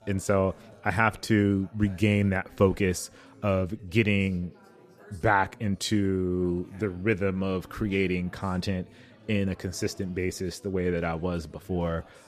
And so I have to regain that focus of getting back into the rhythm of creating content in a consistent basis the way that I was before